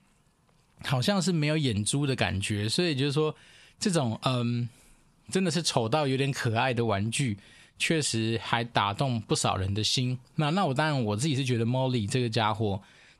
，好像是没有眼珠的感觉，所以就是说这种嗯。真的是丑到有点可爱的玩具，确实还打动不少人的心。那那我当然我自己是觉得 Molly 这个家伙